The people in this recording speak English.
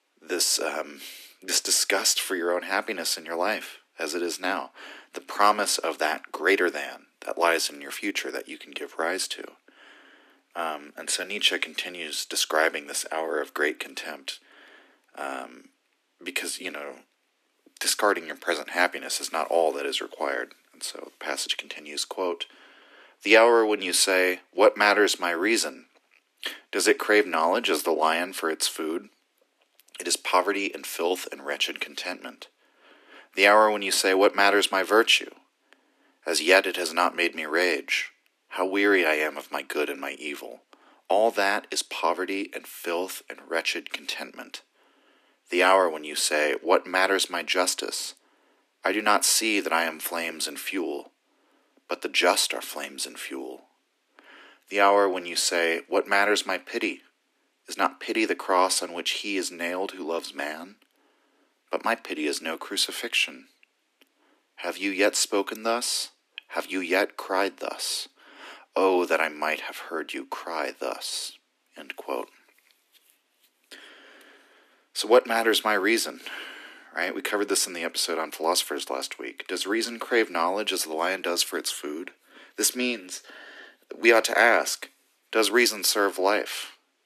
this um, this disgust for your own happiness in your life as it is now, the promise of that greater than that lies in your future that you can give rise to. Um, and so nietzsche continues describing this hour of great contempt um, because, you know, discarding your present happiness is not all that is required. and so the passage continues, quote, the hour when you say, what matters my reason? does it crave knowledge as the lion for its food? it is poverty and filth and wretched contentment. the hour when you say, what matters my virtue? as yet it has not made me rage. How weary I am of my good and my evil. All that is poverty and filth and wretched contentment. The hour when you say, What matters my justice? I do not see that I am flames and fuel, but the just are flames and fuel. The hour when you say, What matters my pity? Is not pity the cross on which he is nailed who loves man? But my pity is no crucifixion. Have you yet spoken thus? Have you yet cried thus? oh that i might have heard you cry thus End quote. so what matters my reason right we covered this in the episode on philosophers last week does reason crave knowledge as the lion does for its food this means we ought to ask does reason serve life